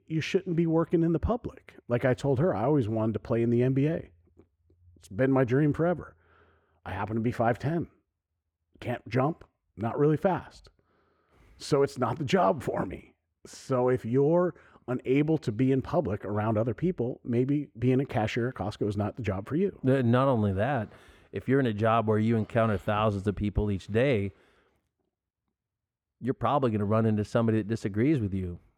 you shouldn't be working in the public. Like I told her, I always wanted to play in the NBA. It's been my dream forever. I happen to be 5'10, can't jump, not really fast. So it's not the job for me. So if you're unable to be in public around other people, maybe being a cashier at Costco is not the job for you. Not only that, if you're in a job where you encounter thousands of people each day, you're probably gonna run into somebody that disagrees with you.